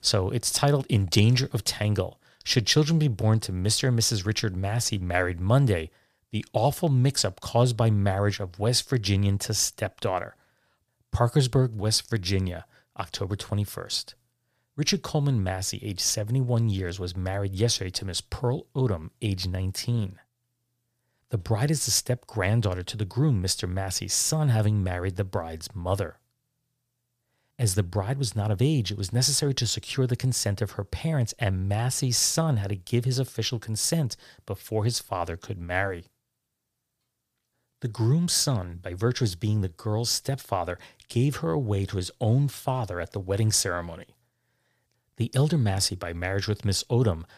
so it's titled in danger of tangle should children be born to mr and mrs richard massey married monday the awful mix up caused by marriage of west virginian to stepdaughter parkersburg west virginia october twenty first. Richard Coleman Massey aged 71 years was married yesterday to Miss Pearl Odom aged 19. The bride is the step-granddaughter to the groom, Mr. Massey's son having married the bride's mother. As the bride was not of age, it was necessary to secure the consent of her parents and Massey's son had to give his official consent before his father could marry. The groom's son, by virtue of being the girl's stepfather, gave her away to his own father at the wedding ceremony. The elder Massey, by marriage with Miss Odom,